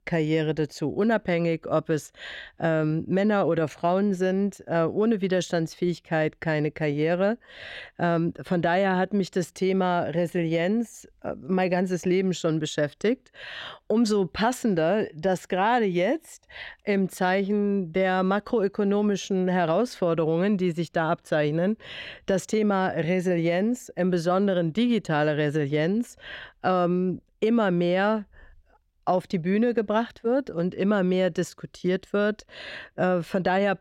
Karriere dazu, unabhängig, ob es äh, Männer oder Frauen sind, äh, ohne Widerstandsfähigkeit keine Karriere. Ähm, von daher hat mich das Thema Resilienz äh, mein ganzes Leben schon beschäftigt. Umso passender, dass gerade jetzt im Zeichen der makroökonomischen Herausforderungen, die sich da abzeichnen, das Thema Resilienz, im Besonderen digitale Resilienz, ähm, Immer mehr auf die Bühne gebracht wird und immer mehr diskutiert wird. Von daher